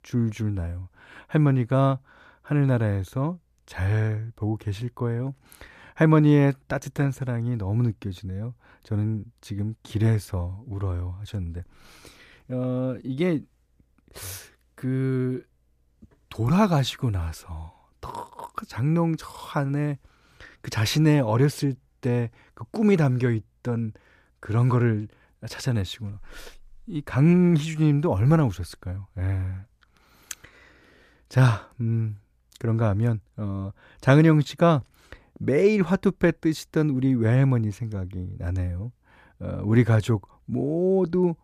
줄줄 나요. 할머니가 하늘나라에서 잘 보고 계실 거예요. 할머니의 따뜻한 사랑이 너무 느껴지네요. 저는 지금 길에서 울어요. 하셨는데, 어, 이게, 그, 돌아가시고 나서, 장농저안에그 자신의 어렸을 때그 꿈이 담겨 있던 그런 거를 찾아내시고 이 강희준님도 얼마나 웃었을까요? 자, 음. 그런가 하면 어, 장은영 씨가 매일 화투패 뜨시던 우리 외할머니 생각이 나네요. 어, 우리 가족 모두